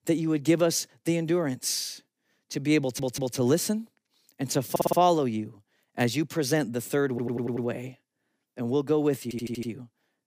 that you would give us the endurance to be able to listen and to follow you as you present the third way. And we'll go with you